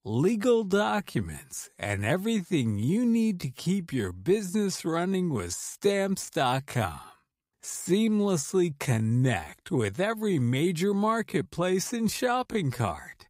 legal documents, and everything you need to keep your business running with Stamps.com. Seamlessly connect with every major marketplace and shopping cart.